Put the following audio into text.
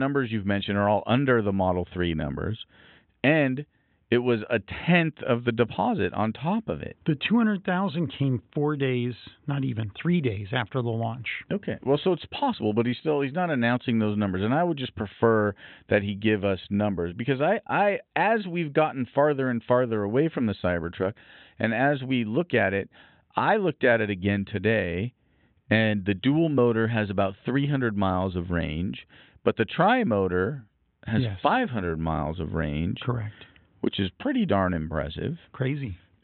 you've mentioned are all under the Model Three numbers, and it was a tenth of the deposit on top of it. The two hundred thousand came four days, not even three days after the launch. Okay. Well, so it's possible, but he's still he's not announcing those numbers, and I would just prefer that he give us numbers because I I as we've gotten farther and farther away from the Cybertruck, and as we look at it, I looked at it again today. And the dual motor has about three hundred miles of range, but the tri motor has yes. five hundred miles of range. Correct, which is pretty darn impressive. Crazy,